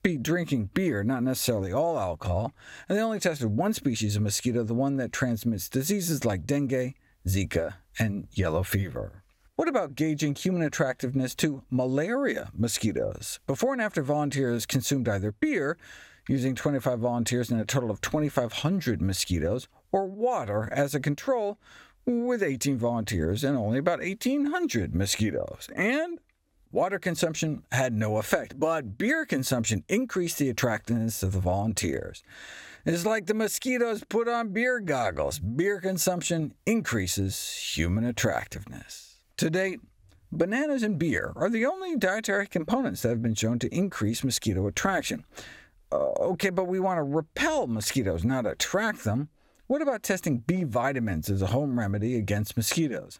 drinking beer not necessarily all alcohol and they only tested one species of mosquito the one that transmits diseases like dengue zika and yellow fever what about gauging human attractiveness to malaria mosquitoes before and after volunteers consumed either beer using 25 volunteers and a total of 2500 mosquitoes or water as a control with 18 volunteers and only about 1800 mosquitoes and Water consumption had no effect, but beer consumption increased the attractiveness of the volunteers. It's like the mosquitoes put on beer goggles. Beer consumption increases human attractiveness. To date, bananas and beer are the only dietary components that have been shown to increase mosquito attraction. OK, but we want to repel mosquitoes, not attract them. What about testing B vitamins as a home remedy against mosquitoes?